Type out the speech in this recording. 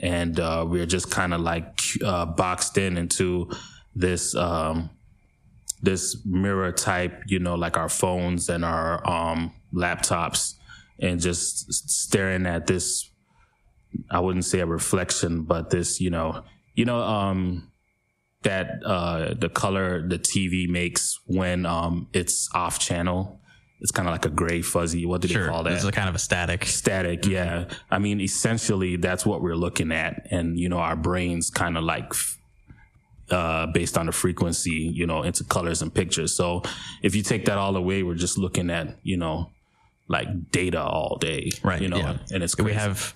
and uh, we're just kind of like uh, boxed in into this um, this mirror type you know like our phones and our um, laptops and just staring at this I wouldn't say a reflection but this you know you know um, that uh, the color the TV makes when um, it's off channel. It's kind of like a gray fuzzy. What do they sure. call that? It's a kind of a static. Static. Yeah. Mm-hmm. I mean, essentially that's what we're looking at. And, you know, our brains kind of like, uh, based on the frequency, you know, into colors and pictures. So if you take that all away, we're just looking at, you know, like data all day. Right. You know, yeah. and, and it's, crazy. we have,